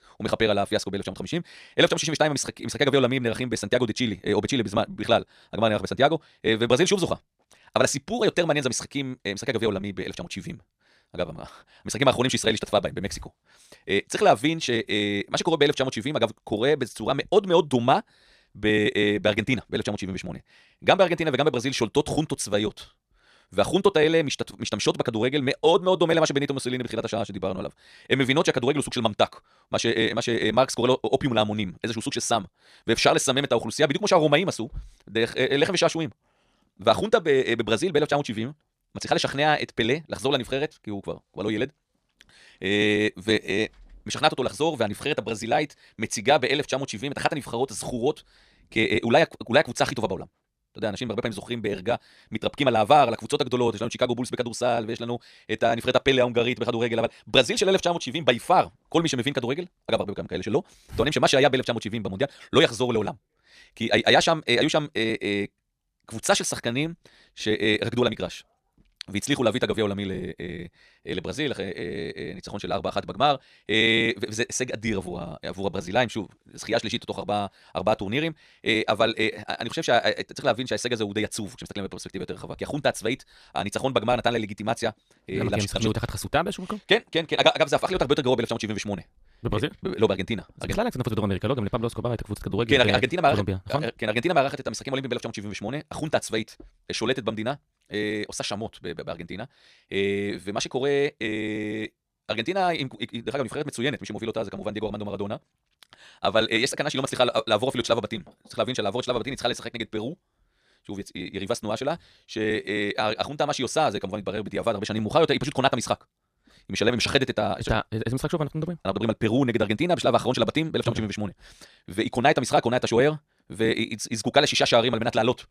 הוא מכפר על הפיאסקו ב-1950. 1962, המשחק, משחקי גביע עולמי נערכים בסנטיאגו דה צ'ילי, או בצ'ילה בכלל, הגמר נערך בסנטיאגו, וברזיל שוב זוכה. אבל הסיפור היותר מעניין זה המשחקים, משחקי גביע עולמי ב-1970. אגב, המשחקים האחרונים שישראל השתתפה בהם, במקסיקו. Uh, צריך להבין שמה uh, שקורה ב-1970, אגב, קורה בצורה מאוד מאוד דומה ב- uh, בארגנטינה, ב-1978. גם בארגנטינה וגם בברזיל שולטות חונטות צבאיות. והחונטות האלה משת... משתמשות בכדורגל מאוד מאוד דומה למה שבניטו מוסליני בתחילת השעה שדיברנו עליו. הן מבינות שהכדורגל הוא סוג של ממתק, מה שמרקס uh, uh, קורא לו אופיום להמונים, איזשהו סוג של סם. ואפשר לסמם את האוכלוסייה, בדיוק כמו שהרומאים עשו, דרך לחם ושעשועים. והחונטה בברזיל ב-1970 מצליחה לשכנע את פלא לחזור לנבחרת, כי הוא כבר, כבר לא ילד, ומשכנעת אותו לחזור, והנבחרת הברזילאית מציגה ב-1970 את אחת הנבחרות הזכורות כאולי הקבוצה הכי טובה בעולם. אתה יודע, אנשים הרבה פעמים זוכרים בערגה, מתרפקים על העבר, על הקבוצות הגדולות, יש לנו את שיקגו בולס בכדורסל, ויש לנו את נבחרת הפלא ההונגרית בכדורגל, אבל ברזיל של 1970, ביפר, כל מי שמבין כדורגל, אגב, הרבה פעמים כאלה שלא, טוענים שמה שהיה ב-1970 במונדיאל, לא יחזור לעולם. כי שם, היו שם קבוצה של שחקנים שרקדו על המגרש. והצליחו להביא את הגביע העולמי לברזיל, אחרי ניצחון של 4-1 בגמר, וזה הישג אדיר עבור הברזילאים, שוב, זכייה שלישית תוך ארבעה ארבע טורנירים, אבל אני חושב שצריך להבין שההישג הזה הוא די עצוב, כשמסתכלים בפרספקטיבה יותר רחבה, כי החונטה הצבאית, הניצחון בגמר נתן ללגיטימציה, למה כי למש... המשחקים למש... היו תחת חסותה באיזשהו מקום? כן, כן, כן. אג... אגב, זה הפך להיות הרבה יותר גרוע ב-1978. בברזיל? ב... ב... לא, בארגנטינה. זה ארגנ... בכלל היה קצת נפוץ בדרום אמריקה, לא? גם לפבלו סקוברה הייתה קבוצת כדורגל. כן, ב... ארג... ארגנטינה מארחת... אולימביה, נכון? כן, ארגנטינה מארחת את המשחקים האולימפיים ב-1978. החונטה הצבאית שולטת במדינה, אה... עושה שמות ב- בארגנטינה. אה... ומה שקורה... אה... ארגנטינה היא, היא, היא דרך אגב נבחרת מצוינת, מי שמוביל אותה זה כמובן דייגו ארמנדו מרדונה, אבל אה, יש סכנה שהיא לא מצליחה לא, לעבור אפילו את שלב הבתים. צריך להבין שלעבור את שלב הבתים היא צריכה לשחק נגד פרו, שוב, יריבה שנואה שלה, שהחונטה, אה, מה שהיא עושה, זה כמובן מתברר בדיעבד הרבה שנים מאוחר יותר, היא פשוט קונה את המשחק. היא משלמת, היא משחדת את, ה... את ש... ה... איזה משחק שוב אנחנו מדברים? אנחנו מדברים על פרו נגד ארגנטינה בשלב האחרון של הבתים ב-1978. Okay. והיא קונה את המשחק, קונה את השוער, והיא וה... זקוקה לשישה שערים על מנת לעלות